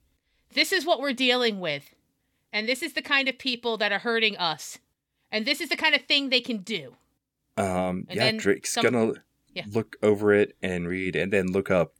This is what we're dealing with, and this is the kind of people that are hurting us, and this is the kind of thing they can do. Um, and yeah, Drake's some, gonna yeah. look over it and read, and then look up